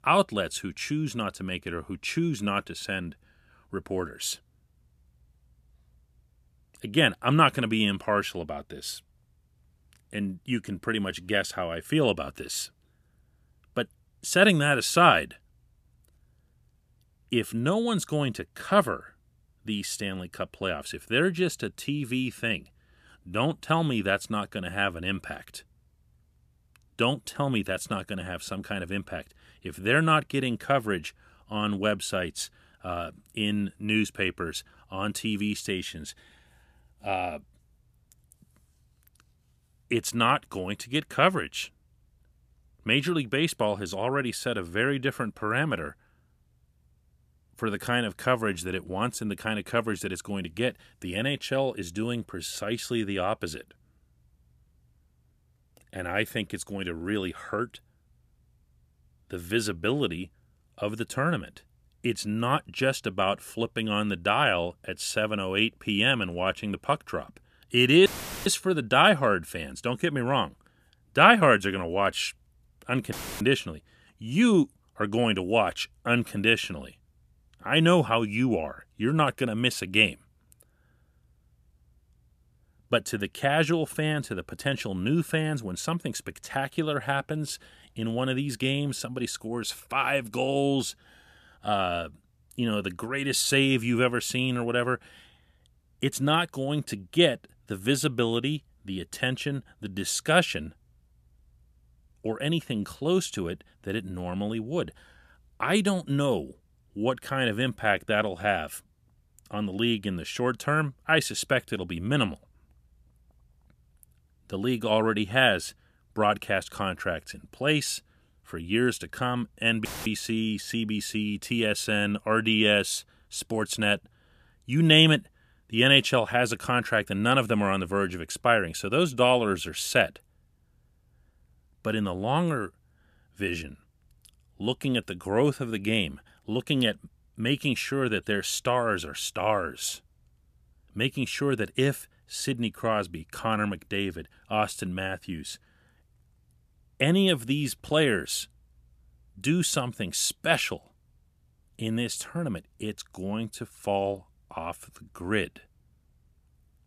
outlets who choose not to make it or who choose not to send reporters. Again, I'm not going to be impartial about this, and you can pretty much guess how I feel about this. Setting that aside, if no one's going to cover these Stanley Cup playoffs, if they're just a TV thing, don't tell me that's not going to have an impact. Don't tell me that's not going to have some kind of impact. If they're not getting coverage on websites, uh, in newspapers, on TV stations, uh, it's not going to get coverage. Major League Baseball has already set a very different parameter for the kind of coverage that it wants and the kind of coverage that it's going to get. The NHL is doing precisely the opposite. And I think it's going to really hurt the visibility of the tournament. It's not just about flipping on the dial at 7:08 p.m. and watching the puck drop. It is for the diehard fans, don't get me wrong. Diehards are going to watch Unconditionally, you are going to watch unconditionally. I know how you are, you're not going to miss a game. But to the casual fan, to the potential new fans, when something spectacular happens in one of these games, somebody scores five goals, uh, you know, the greatest save you've ever seen or whatever, it's not going to get the visibility, the attention, the discussion. Or anything close to it that it normally would. I don't know what kind of impact that'll have on the league in the short term. I suspect it'll be minimal. The league already has broadcast contracts in place for years to come NBC, CBC, TSN, RDS, Sportsnet, you name it. The NHL has a contract and none of them are on the verge of expiring. So those dollars are set. But in the longer vision, looking at the growth of the game, looking at making sure that their stars are stars, making sure that if Sidney Crosby, Connor McDavid, Austin Matthews, any of these players do something special in this tournament, it's going to fall off the grid.